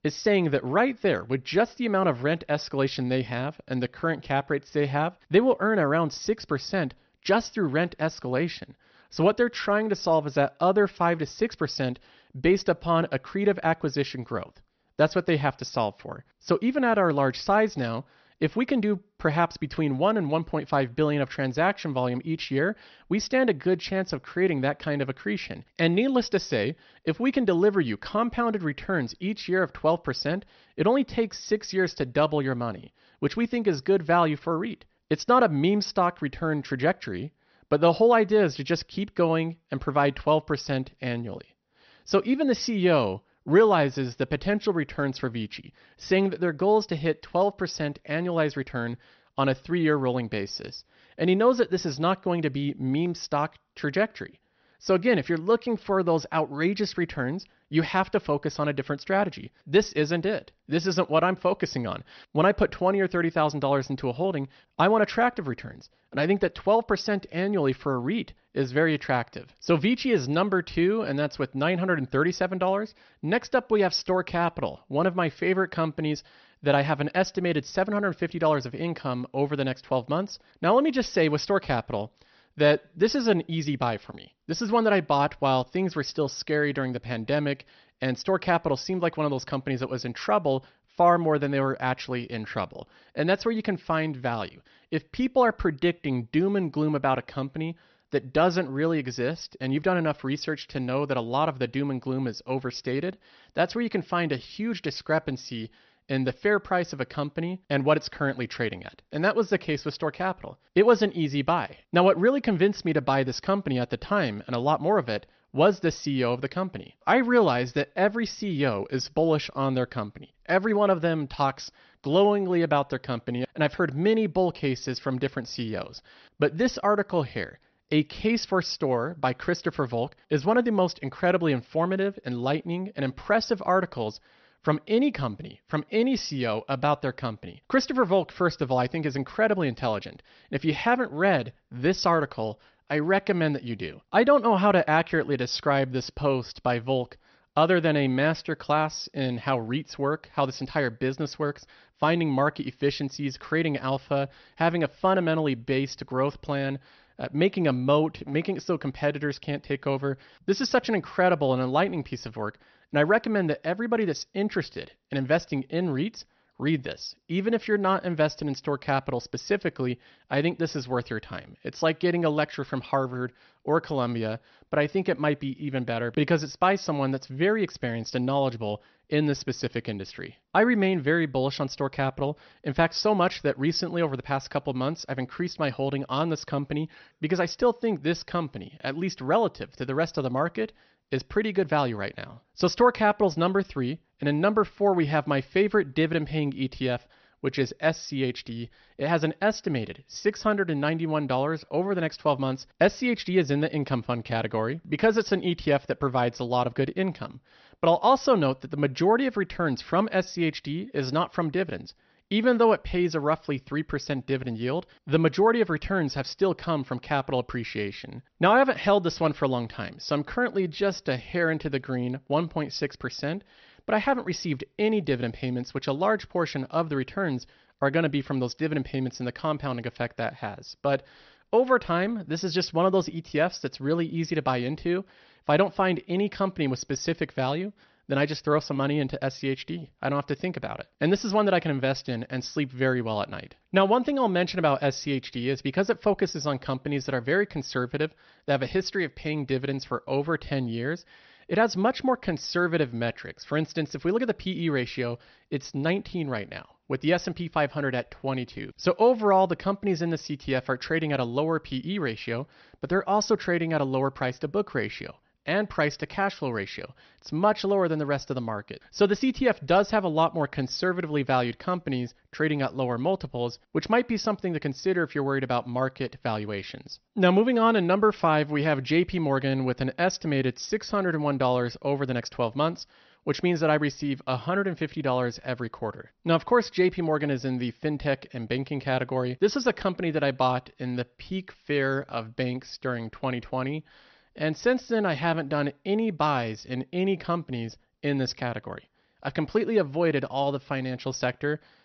is saying that right there, with just the amount of rent escalation they have and the current cap rates they have, they will earn around six percent. Just through rent escalation. So, what they're trying to solve is that other 5 to 6% based upon accretive acquisition growth. That's what they have to solve for. So, even at our large size now, if we can do perhaps between 1 and 1.5 billion of transaction volume each year, we stand a good chance of creating that kind of accretion. And needless to say, if we can deliver you compounded returns each year of 12%, it only takes six years to double your money, which we think is good value for a REIT. It's not a meme stock return trajectory, but the whole idea is to just keep going and provide 12 percent annually. So even the CEO realizes the potential returns for Vici, saying that their goal is to hit 12 percent annualized return on a three-year rolling basis, and he knows that this is not going to be meme stock trajectory. So again, if you 're looking for those outrageous returns, you have to focus on a different strategy. this isn't it this isn't what i 'm focusing on. When I put twenty or thirty thousand dollars into a holding, I want attractive returns and I think that twelve percent annually for a REIT is very attractive. So Vici is number two, and that's with nine hundred and thirty seven dollars. Next up, we have store capital, one of my favorite companies that I have an estimated seven hundred and fifty dollars of income over the next twelve months. Now, let me just say with store capital. That this is an easy buy for me. This is one that I bought while things were still scary during the pandemic, and Store Capital seemed like one of those companies that was in trouble far more than they were actually in trouble. And that's where you can find value. If people are predicting doom and gloom about a company that doesn't really exist, and you've done enough research to know that a lot of the doom and gloom is overstated, that's where you can find a huge discrepancy. And the fair price of a company and what it's currently trading at. And that was the case with Store Capital. It was an easy buy. Now, what really convinced me to buy this company at the time and a lot more of it was the CEO of the company. I realized that every CEO is bullish on their company. Every one of them talks glowingly about their company, and I've heard many bull cases from different CEOs. But this article here, A Case for Store by Christopher Volk, is one of the most incredibly informative, enlightening, and impressive articles. From any company, from any CEO about their company. Christopher Volk, first of all, I think is incredibly intelligent. And if you haven't read this article, I recommend that you do. I don't know how to accurately describe this post by Volk other than a master class in how reits work, how this entire business works, finding market efficiencies, creating alpha, having a fundamentally based growth plan, uh, making a moat, making it so competitors can't take over. This is such an incredible and enlightening piece of work, and I recommend that everybody that's interested in investing in reits Read this. Even if you're not invested in store capital specifically, I think this is worth your time. It's like getting a lecture from Harvard or Columbia, but I think it might be even better because it's by someone that's very experienced and knowledgeable in this specific industry. I remain very bullish on store capital. In fact, so much that recently over the past couple of months, I've increased my holding on this company because I still think this company, at least relative to the rest of the market, is pretty good value right now. So store capital's number three, and in number four, we have my favorite dividend paying ETF, which is SCHD. It has an estimated $691 over the next 12 months. SCHD is in the income fund category because it's an ETF that provides a lot of good income. But I'll also note that the majority of returns from SCHD is not from dividends. Even though it pays a roughly 3% dividend yield, the majority of returns have still come from capital appreciation. Now, I haven't held this one for a long time, so I'm currently just a hair into the green, 1.6%, but I haven't received any dividend payments, which a large portion of the returns are gonna be from those dividend payments and the compounding effect that has. But over time, this is just one of those ETFs that's really easy to buy into. If I don't find any company with specific value, then i just throw some money into SCHD i don't have to think about it and this is one that i can invest in and sleep very well at night now one thing i'll mention about SCHD is because it focuses on companies that are very conservative that have a history of paying dividends for over 10 years it has much more conservative metrics for instance if we look at the pe ratio it's 19 right now with the s&p 500 at 22 so overall the companies in the ctf are trading at a lower pe ratio but they're also trading at a lower price to book ratio and price to cash flow ratio it's much lower than the rest of the market so the ctf does have a lot more conservatively valued companies trading at lower multiples which might be something to consider if you're worried about market valuations now moving on to number five we have jp morgan with an estimated $601 over the next 12 months which means that i receive $150 every quarter now of course jp morgan is in the fintech and banking category this is a company that i bought in the peak fear of banks during 2020 and since then I haven't done any buys in any companies in this category. I've completely avoided all the financial sector